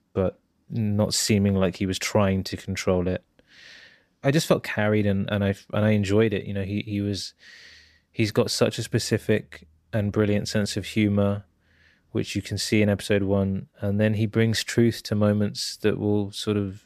but not seeming like he was trying to control it. I just felt carried, and and I and I enjoyed it. You know, he he was. He's got such a specific and brilliant sense of humor, which you can see in episode one. And then he brings truth to moments that will sort of